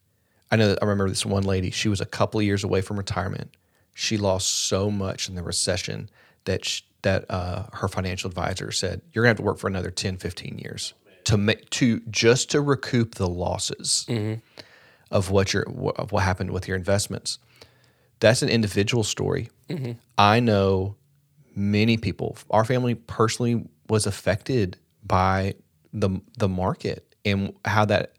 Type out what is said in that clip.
I know, that I remember this one lady, she was a couple of years away from retirement. She lost so much in the recession that she, that uh, her financial advisor said, You're going to have to work for another 10, 15 years oh, to make, to, just to recoup the losses. Mm-hmm. Of what you're, of what happened with your investments, that's an individual story. Mm-hmm. I know many people. Our family personally was affected by the, the market and how that